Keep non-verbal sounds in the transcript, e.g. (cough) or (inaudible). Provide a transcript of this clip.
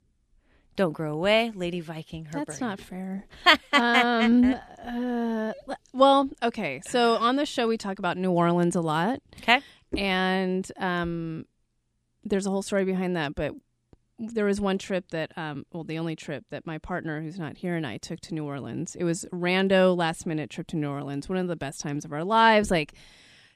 Don't grow away, Lady Viking Herbert. That's burden. not fair. (laughs) um, uh, well, okay. So on the show, we talk about New Orleans a lot. Okay. And um, there's a whole story behind that, but... There was one trip that, um, well, the only trip that my partner, who's not here, and I took to New Orleans. It was a rando, last minute trip to New Orleans. One of the best times of our lives. Like,